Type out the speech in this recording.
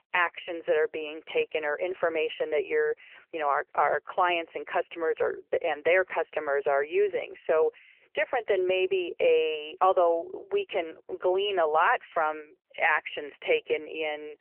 actions that are being taken or information that your you know our, our clients and customers are, and their customers are using. So different than maybe a although we can glean a lot from actions taken in